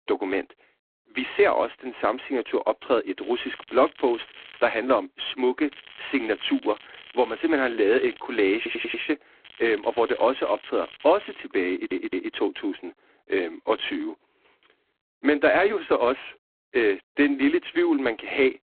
dokument vi ser også den samme signatur optræde i et russisk blogpost, der handler om smukke signaturer, hvor man simpelthen har lavet en collage, øh, og hvor det også optræder også tilbage i 2020. Men der er jo så også øh, den lille tvivl, man kan have,